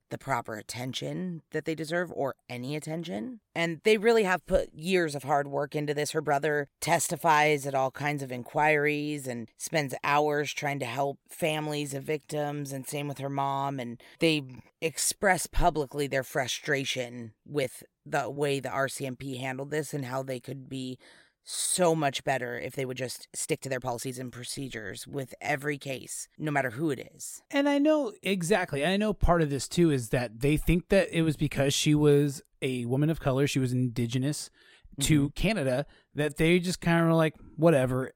the proper attention that they deserve or any attention. And they really have put years of hard work into this. Her brother testifies at all kinds of inquiries and spends hours trying to help families of victims, and same with her mom. And they express publicly their frustration with the way the RCMP handled this and how they could be so much better if they would just stick to their policies and procedures with every case no matter who it is and i know exactly i know part of this too is that they think that it was because she was a woman of color she was indigenous mm-hmm. to canada that they just kind of were like whatever